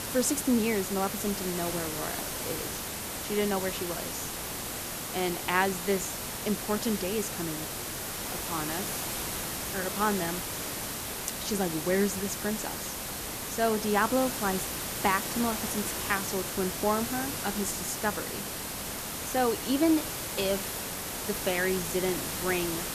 for 16 years, Maleficent didn't know where Aurora is, she didn't know where she was. And as this important day is coming upon us, or upon them, she's like, Where's this princess? So Diablo flies back to Maleficent's castle to inform her of his discovery. So even if the fairies didn't bring